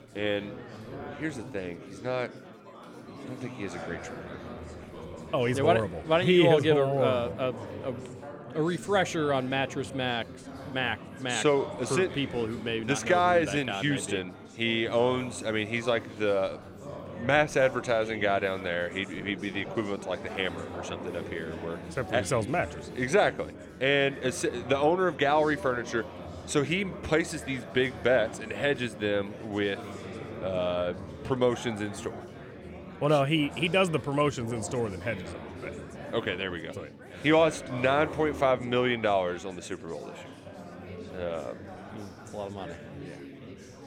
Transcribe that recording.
and here's the thing: he's not don't think he has a great track record of making his bets. Oh, he's yeah, horrible. Why don't, why don't you he all give a, a, a, a refresher on Mattress Max Mac? Mac so, for it, people who may not this know, this guy is, who that is guy in guy, Houston. Maybe. He owns, I mean, he's like the mass advertising guy down there. He'd, he'd be the equivalent to like the hammer or something up here. Where, Except for at, he sells mattress. Exactly. And the owner of gallery furniture. So, he places these big bets and hedges them with uh, promotions in store. Well, no, he, he does the promotions in store, then hedges them with bets. Okay, there we go. So, yeah. He lost nine point five million dollars on the Super Bowl this year. Um, it's mm, a lot of money. Yeah,